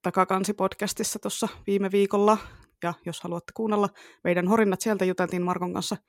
Takakansi-podcastissa tuossa viime viikolla. Ja jos haluatte kuunnella meidän horinnat sieltä, juteltiin Markon kanssa